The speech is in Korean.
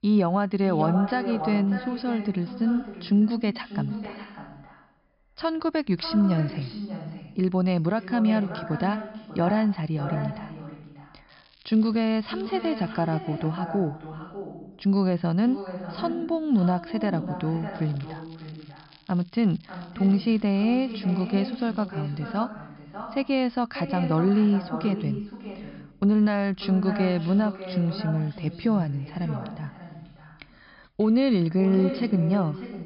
이 영화들의 원작이 된 소설들을 쓴 중국의 작가입니다. 1960년생, 일본의 무라카미 하루키보다 11살이 어립니다. 중국의 3세대 작가라고도 하고, 중국에서는 선봉문학 세대라고도 불립니다. 아무튼, 동시대의 중국의 소설가 가운데서 세계에서 가장 널리 소개된 오늘날 중국의 문학 중심을 대표하는 사람입니다. 오늘 읽을 책은요,